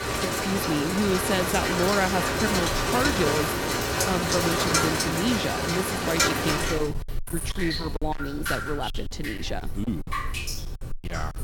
excuse me, who says that Laura has criminal charges um, from when she was in Tunisia. And this is why she can't go retrieve her belongings that were left in Tunisia. Ooh. Yeah.